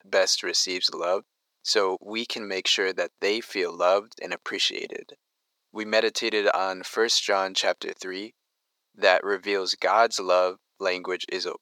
best receives love so we can make sure that they feel loved and appreciated we meditated on 1 john chapter 3 that reveals god's love language is